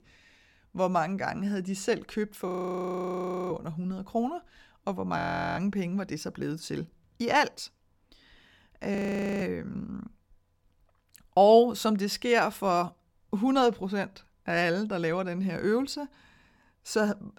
hvor mange gange havde de selv købt for under 100 kroner, og hvor mange penge var det så blevet til i alt. Øhm. og som det sker for 100% af alle, der laver den her øvelse, så